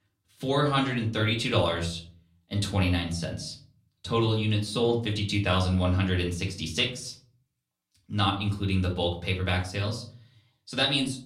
total units sold 52,166 not including the bulk paperback sales. So that means